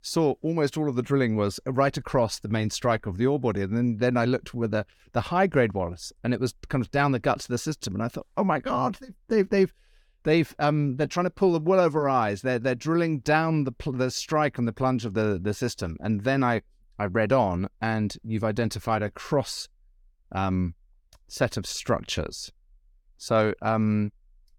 saw almost all of the drilling was right across the main strike of the ore body, and then, then I looked with the the high grade wallace and it was kind of down the guts of the system. And I thought, oh my God, they've they've they've, they've um they're trying to pull the wool over our eyes. They're they're drilling down the pl- the strike and the plunge of the the system. And then I I read on, and you've identified a cross um set of structures. So um